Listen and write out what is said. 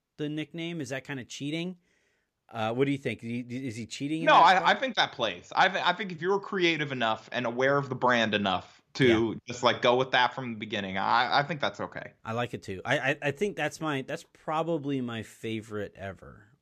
the nickname? Is that kind of cheating? Uh, what do you think? Is he, is he cheating? No, in I, I think that plays. I, I think if you're creative enough and aware of the brand enough to yeah. just like go with that from the beginning, I, I think that's okay. I like it too. I, I I think that's my that's probably my favorite ever.